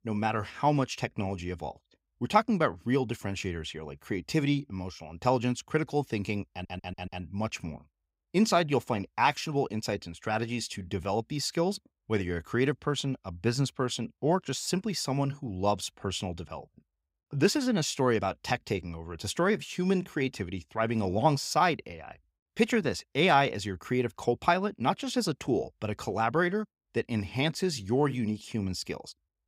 no matter how much technology evolves. We're talking about real differentiators here like creativity, emotional intelligence, critical thinking, and much more. Inside, you'll find actionable insights and strategies to develop these skills, whether you're a creative person, a business person, or just simply someone who loves personal development. This isn't a story about tech taking over. It's a story of human creativity thriving alongside AI. Picture this AI as your creative co pilot, not just as a tool, but a collaborator that enhances your unique human skills.